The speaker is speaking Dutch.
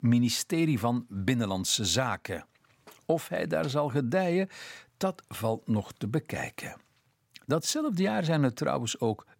ministerie van Binnenlandse Zaken. Of hij daar zal gedijen, dat valt nog te bekijken. Datzelfde jaar zijn er trouwens ook